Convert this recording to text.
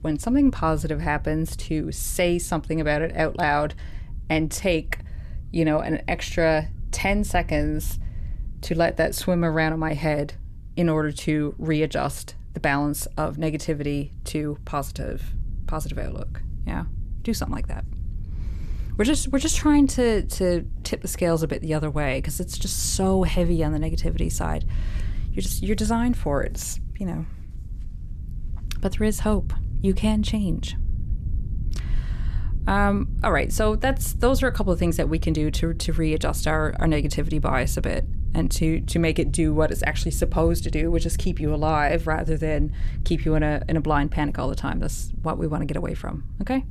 when something positive happens to say something about it out loud and take you know an extra 10 seconds to let that swim around in my head in order to readjust the balance of negativity to positive positive outlook yeah do something like that we're just we're just trying to to tip the scales a bit the other way because it's just so heavy on the negativity side you're just you're designed for it. it's you know but there is hope you can change um all right so that's those are a couple of things that we can do to to readjust our our negativity bias a bit and to, to make it do what it's actually supposed to do, which is keep you alive rather than keep you in a in a blind panic all the time. That's what we want to get away from. Okay.